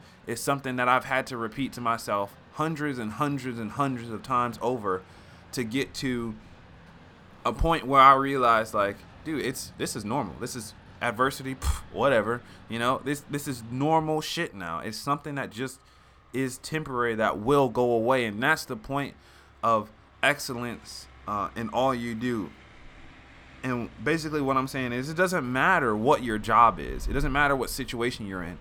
is something that i've had to repeat to myself hundreds and hundreds and hundreds of times over to get to a point where i realize like dude it's this is normal this is adversity Pfft, whatever you know this this is normal shit now it's something that just is temporary that will go away and that's the point of excellence and uh, all you do and basically what I'm saying is it doesn't matter what your job is it doesn't matter what situation you're in.